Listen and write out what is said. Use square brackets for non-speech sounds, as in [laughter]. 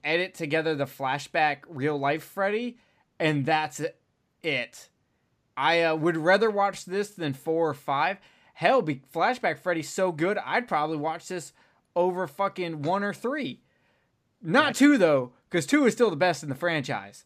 edit together the flashback, real life Freddy, and that's it. I uh, would rather watch this than four or five. Hell, be flashback Freddy so good, I'd probably watch this over fucking one or three. Not yeah, two though, because two is still the best in the franchise, [laughs]